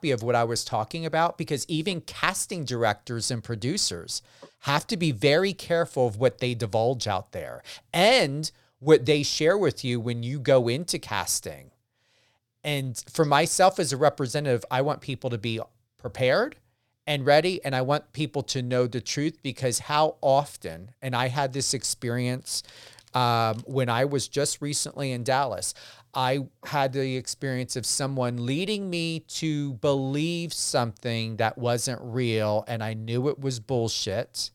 of what I was talking about because even casting directors and producers have to be very careful of what they divulge out there and what they share with you when you go into casting and for myself as a representative I want people to be prepared and ready and i want people to know the truth because how often and i had this experience um, when i was just recently in dallas i had the experience of someone leading me to believe something that wasn't real and i knew it was bullshit